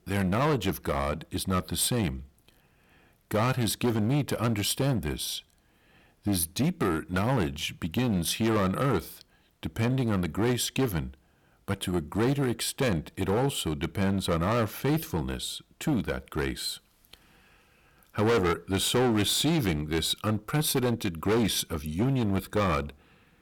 their knowledge of God is not the same. God has given me to understand this. This deeper knowledge begins here on earth, depending on the grace given, but to a greater extent it also depends on our faithfulness to that grace. However, the soul receiving this unprecedented grace of union with God